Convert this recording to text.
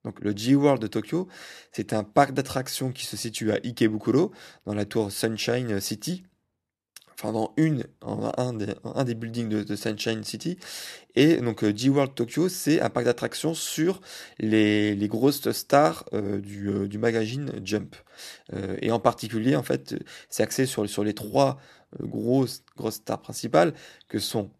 Donc Le G-World de Tokyo, c'est un parc d'attractions qui se situe à Ikebukuro, dans la tour Sunshine City. Enfin, dans une, en un, des, en un des buildings de, de Sunshine City. Et donc, G-World Tokyo, c'est un parc d'attractions sur les, les grosses stars euh, du, du magazine Jump. Euh, et en particulier, en fait, c'est axé sur, sur les trois euh, grosses, grosses stars principales, que sont